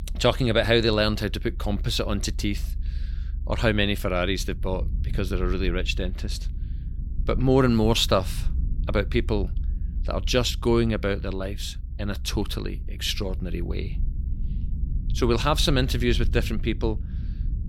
talking about how they learned how to put composite onto teeth. Or how many Ferraris they've bought because they're a really rich dentist. But more and more stuff about people that are just going about their lives in a totally extraordinary way. So we'll have some interviews with different people.